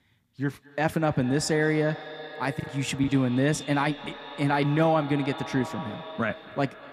you're effing up in this area. I think you should be doing this." and I, and I know I'm going to get the truth from him, right? Like